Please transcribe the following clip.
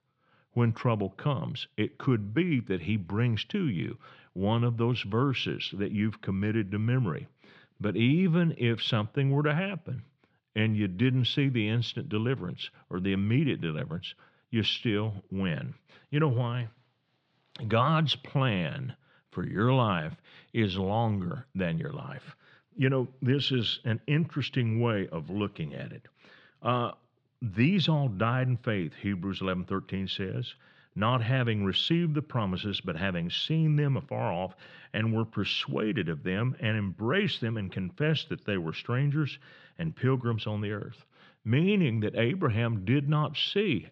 when trouble comes. It could be that He brings to you one of those verses that you've committed to memory. But even if something were to happen and you didn't see the instant deliverance or the immediate deliverance, you still win. You know why? God's plan. For your life is longer than your life. You know, this is an interesting way of looking at it. Uh, These all died in faith, Hebrews 11 13 says, not having received the promises, but having seen them afar off, and were persuaded of them, and embraced them, and confessed that they were strangers and pilgrims on the earth. Meaning that Abraham did not see